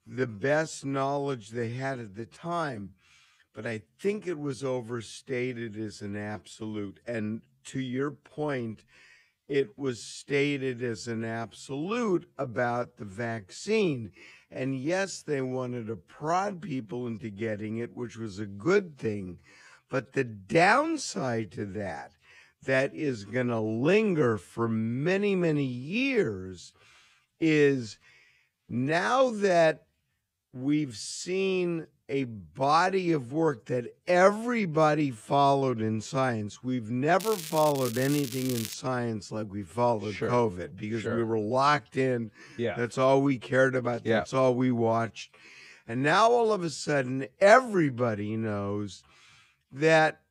the best knowledge they had at the time. But I think it was overstated as an absolute. And to your point, it was stated as an absolute about the vaccine. And yes, they wanted to prod people into getting it, which was a good thing. But the downside to that, that is going to linger for many, many years, is now that we've seen a body of work that everybody followed in science, we've never followed anything in science like we followed sure. COVID because sure. we were locked in. Yeah. That's all we cared about, yeah. that's all we watched. And now all of a sudden, everybody knows. That